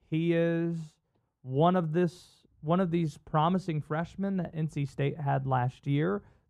He is... One of this, one of these promising freshmen that NC State had last year,